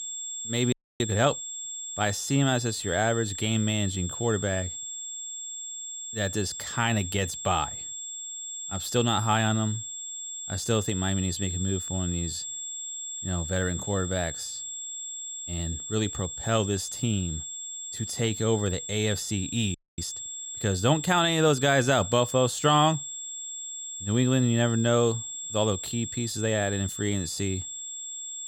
maybe it could help. But I see him as it's your average game managing quarterback that just kinda gets by. I'm still not high on him. I still think Miami needs to make a move for one of these, you know, veteran quarterbacks and really propel this team to take over the AFC East. Because don't count any of those guys out. Buffalo strong, New England, you never know. All the key pieces they added in free agency,